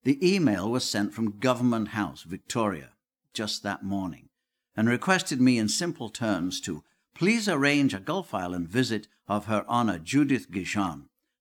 The email was sent from Government House, Victoria, just that morning and requested me in simple terms to please arrange a Gulf Island visit of Her Honor Judith Guisham.